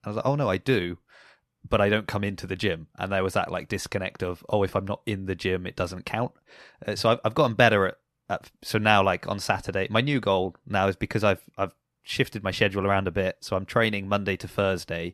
And I was like, Oh no, I do, but I don't come into the gym. And there was that like disconnect of, Oh, if I'm not in the gym, it doesn't count. Uh, so I've, I've gotten better at, at, so now like on Saturday, my new goal now is because I've, I've, Shifted my schedule around a bit, so I'm training Monday to Thursday,